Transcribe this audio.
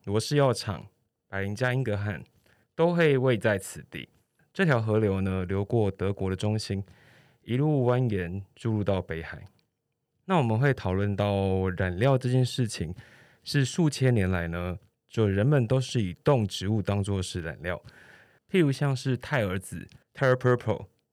罗氏药厂、百灵加英格汉都会位在此地。这条河流呢，流过德国的中心，一路蜿蜒注入到北海。那我们会讨论到染料这件事情，是数千年来呢，就人们都是以动植物当作是染料，譬如像是太儿子 t e r a Purple）。